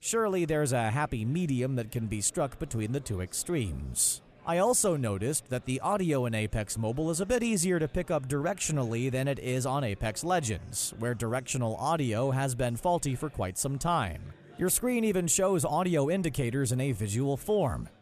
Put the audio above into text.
Surely there's a happy medium that can be struck between the two extremes. I also noticed that the audio in Apex Mobile is a bit easier to pick up directionally than it is on Apex Legends, where directional audio has been faulty for quite some time. Your screen even shows audio indicators in a visual form,